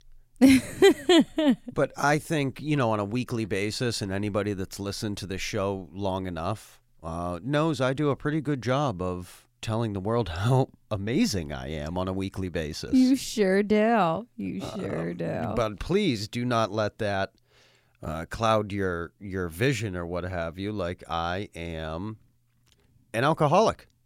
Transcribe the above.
but I think you know, on a weekly basis, and anybody that's listened to this show long enough uh, knows I do a pretty good job of telling the world how amazing I am on a weekly basis. You sure do. You sure uh, do. But please do not let that uh, cloud your your vision or what have you. Like I am an alcoholic.